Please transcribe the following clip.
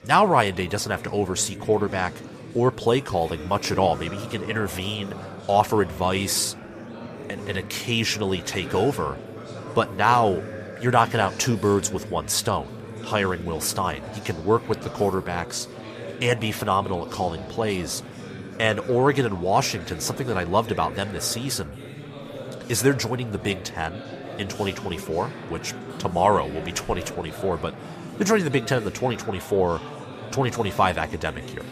Now, Ryan Day doesn't have to oversee quarterback or play calling much at all. Maybe he can intervene, offer advice, and, and occasionally take over. But now you're knocking out two birds with one stone, hiring Will Stein. He can work with the quarterbacks and be phenomenal at calling plays. And Oregon and Washington, something that I loved about them this season is they're joining the Big Ten in 2024, which tomorrow will be 2024, but they're joining the Big Ten in the 2024 2025 academic year.